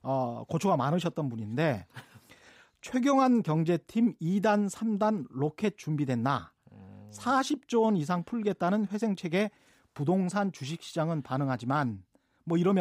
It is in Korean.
어, 고초가 많으셨던 분인데. 최경환 경제팀 (2단) (3단) 로켓 준비됐나 (40조 원) 이상 풀겠다는 회생책에 부동산 주식시장은 반응하지만 뭐